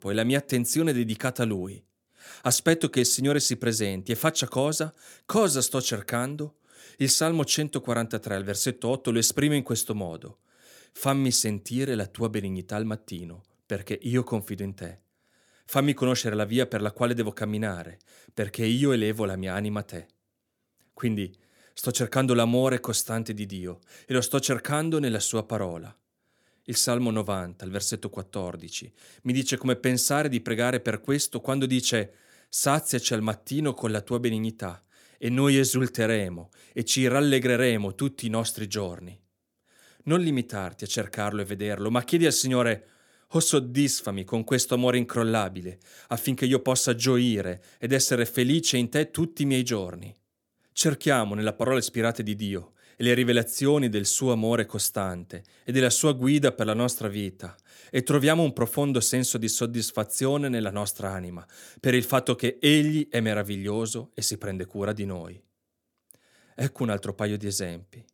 e la mia attenzione dedicata a Lui. Aspetto che il Signore si presenti e faccia cosa? Cosa sto cercando? Il Salmo 143, al versetto 8, lo esprime in questo modo. Fammi sentire la tua benignità al mattino, perché io confido in te. Fammi conoscere la via per la quale devo camminare, perché io elevo la mia anima a te. Quindi sto cercando l'amore costante di Dio e lo sto cercando nella sua parola. Il Salmo 90, il versetto 14, mi dice come pensare di pregare per questo quando dice «Saziaci al mattino con la tua benignità, e noi esulteremo e ci rallegreremo tutti i nostri giorni». Non limitarti a cercarlo e vederlo, ma chiedi al Signore «O oh, soddisfami con questo amore incrollabile, affinché io possa gioire ed essere felice in te tutti i miei giorni». Cerchiamo, nella parola ispirata di Dio, e le rivelazioni del suo amore costante e della sua guida per la nostra vita, e troviamo un profondo senso di soddisfazione nella nostra anima, per il fatto che Egli è meraviglioso e si prende cura di noi. Ecco un altro paio di esempi.